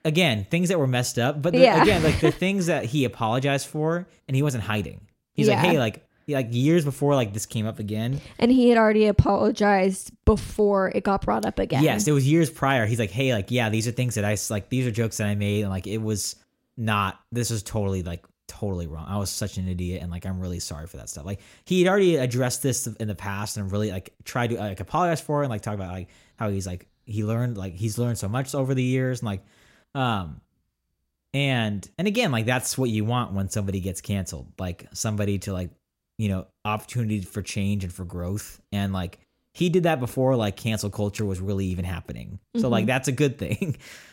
Again, things that were messed up. But the, yeah. again, like the things that he apologized for and he wasn't hiding. He's yeah. like, hey, like like years before, like this came up again, and he had already apologized before it got brought up again. Yes, it was years prior. He's like, hey, like yeah, these are things that I like. These are jokes that I made, and like it was not this is totally like totally wrong i was such an idiot and like i'm really sorry for that stuff like he'd already addressed this in the past and really like tried to like apologize for it and like talk about like how he's like he learned like he's learned so much over the years and like um and and again like that's what you want when somebody gets canceled like somebody to like you know opportunity for change and for growth and like he did that before like cancel culture was really even happening so mm-hmm. like that's a good thing